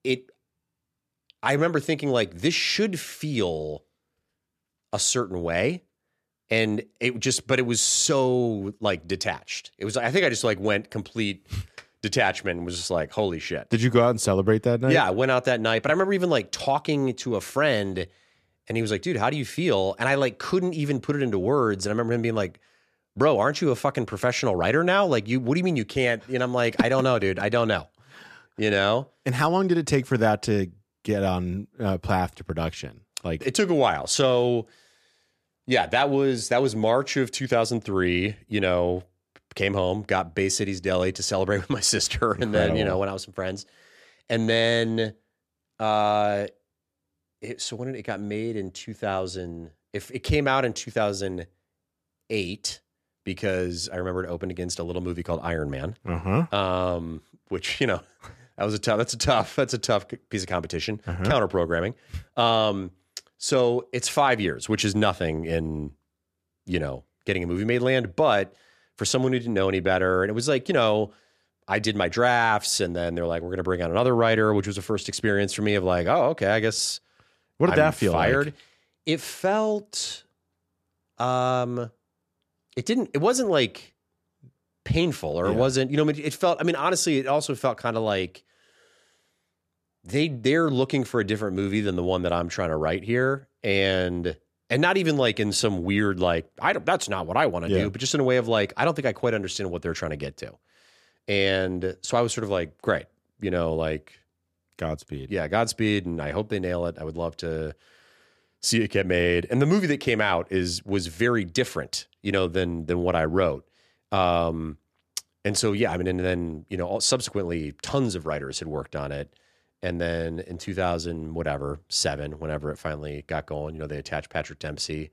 it i remember thinking like this should feel a certain way and it just, but it was so like detached. It was I think I just like went complete detachment and was just like, holy shit. Did you go out and celebrate that night? Yeah, I went out that night. But I remember even like talking to a friend and he was like, dude, how do you feel? And I like couldn't even put it into words. And I remember him being like, Bro, aren't you a fucking professional writer now? Like, you what do you mean you can't? And I'm like, I don't know, dude. I don't know. You know? And how long did it take for that to get on a uh, path to production? Like it took a while. So yeah that was that was march of 2003 you know came home got bay cities deli to celebrate with my sister Incredible. and then you know went out with some friends and then uh it, so when it, it got made in 2000 if it came out in 2008 because i remember it opened against a little movie called iron man uh-huh. um which you know that was a tough that's a tough that's a tough piece of competition uh-huh. counter programming um so it's five years, which is nothing in, you know, getting a movie made land. But for someone who didn't know any better, and it was like you know, I did my drafts, and then they're like, we're going to bring on another writer, which was a first experience for me of like, oh, okay, I guess. What did I'm that feel Fired. Like? It felt, um, it didn't. It wasn't like painful, or yeah. it wasn't. You know, it felt. I mean, honestly, it also felt kind of like. They they're looking for a different movie than the one that I'm trying to write here, and and not even like in some weird like I don't that's not what I want to yeah. do, but just in a way of like I don't think I quite understand what they're trying to get to, and so I was sort of like great, you know, like Godspeed, yeah, Godspeed, and I hope they nail it. I would love to see it get made. And the movie that came out is was very different, you know, than than what I wrote, um, and so yeah, I mean, and then you know, all, subsequently, tons of writers had worked on it and then in 2000 whatever 7 whenever it finally got going you know they attached patrick dempsey